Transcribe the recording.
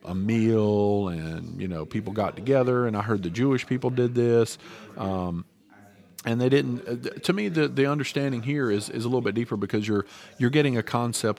a meal, and you know, people got together, and I heard the Jewish people did this." Um, and they didn't to me, the, the understanding here is, is a little bit deeper because you're, you're getting a